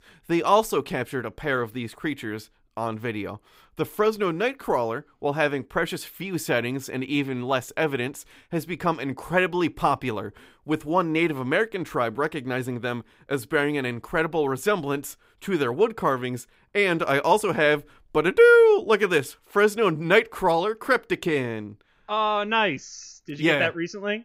They also captured a pair of these creatures on video the fresno nightcrawler while having precious few settings and even less evidence has become incredibly popular with one native american tribe recognizing them as bearing an incredible resemblance to their wood carvings and i also have but look at this fresno nightcrawler Kryptokin. oh uh, nice did you yeah. get that recently